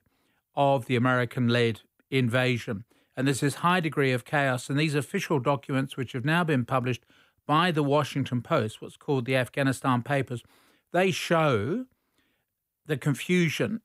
of the American-led invasion. And there's this is high degree of chaos and these official documents which have now been published by the Washington Post, what's called the Afghanistan Papers, they show the confusion